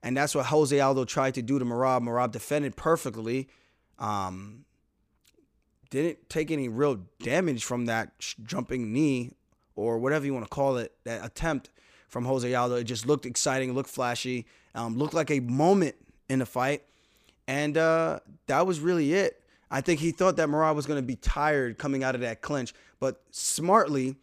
and that's what Jose Aldo tried to do to Marab Marab defended perfectly um, didn't take any real damage from that jumping knee or whatever you want to call it that attempt from Jose Aldo. It just looked exciting, looked flashy, um, looked like a moment in the fight and uh that was really it. I think he thought that Murad was going to be tired coming out of that clinch, but smartly,